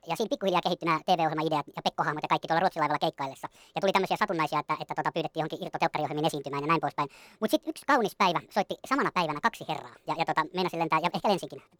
ja siinä pikkuhiljaa kehittyi nämä tv ideat ja pekkohahmot ja kaikki tuolla ruotsilaivalla keikkaillessa. Ja tuli tämmöisiä satunnaisia, että, että tota, pyydettiin johonkin irto telkkariohjelmiin esiintymään ja näin poispäin. Mutta sitten yksi kaunis päivä soitti samana päivänä kaksi herraa. Ja, ja, tota, lentää, ja ehkä lensinkin